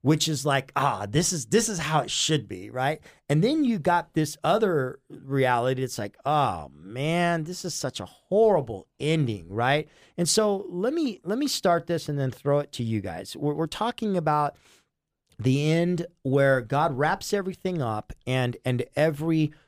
which is like ah, this is this is how it should be, right? And then you got this other reality. It's like oh man, this is such a horrible ending, right? And so let me let me start this and then throw it to you guys. We're, we're talking about the end where god wraps everything up and and every